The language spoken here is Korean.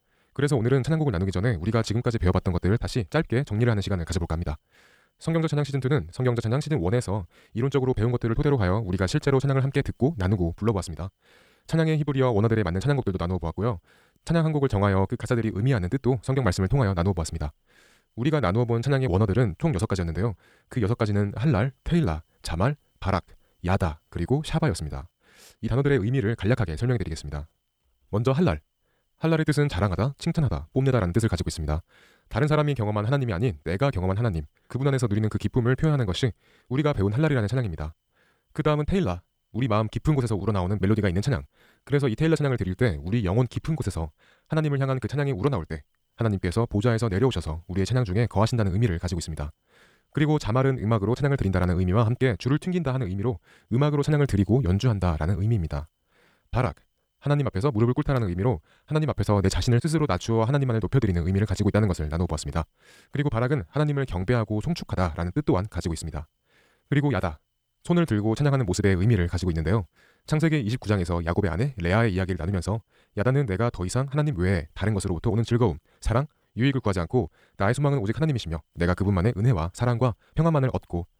그래서 오늘은 찬양곡을 나누기 전에 우리가 지금까지 배워봤던 것들을 다시 짧게 정리를 하는 시간을 가져볼까 합니다. 성경적 찬양 시즌 2는 성경적 찬양 시즌 1에서 이론적으로 배운 것들을 토대로 하여 우리가 실제로 찬양을 함께 듣고 나누고 불러보았습니다. 찬양의 히브리어 원어들에 맞는 찬양곡들도 나누어 보았고요. 찬양한곡을 정하여 그 가사들이 의미하는 뜻도 성경 말씀을 통하여 나누어 보았습니다. 우리가 나누어 본 찬양의 원어들은 총 6가지였는데요. 그 6가지는 할랄, 테일라, 자말, 바락, 야다 그리고 샤바였습니다. 이 단어들의 의미를 간략하게 설명해 드리겠습니다. 먼저 할랄, 할랄의 뜻은 자랑하다, 칭찬하다, 뽐내다 라는 뜻을 가지고 있습니다. 다른 사람이 경험한 하나님이 아닌 내가 경험한 하나님 그분 안에서 누리는 그 기쁨을 표현하는 것이 우리가 배운 할랄이라는 찬양입니다. 그 다음은 테일라 우리 마음 깊은 곳에서 우러나오는 멜로디가 있는 찬양 그래서 이 테일라 찬양을 드릴 때 우리 영혼 깊은 곳에서 하나님을 향한 그 찬양이 우러나올 때 하나님께서 보좌에서 내려오셔서 우리의 찬양 중에 거하신다는 의미를 가지고 있습니다. 그리고 자말은 음악으로 찬양을 드린다라는 의미와 함께 줄을 튕긴다 하는 의미로 음악으로 찬양을 드리고 연주한다라는 의미입니다. 바락 하나님 앞에서 무릎을 꿇다라는 의미로 하나님 앞에서 내 자신을 스스로 낮추어 하나님만을 높여 드리는 의미를 가지고 있다는 것을 나누어 보았습니다. 그리고 바락은 하나님을 경배하고 송축하다라는 뜻 또한 가지고 있습니다. 그리고 야다. 손을 들고 찬양하는 모습의 의미를 가지고 있는데요. 창세기 29장에서 야곱의 아내 레아의 이야기를 나누면서 야다는 내가 더 이상 하나님 외에 다른 것으로부터 오는 즐거움, 사랑, 유익을 구하지 않고 나의 소망은 오직 하나님이시며 내가 그분만의 은혜와 사랑과 평안만을 얻고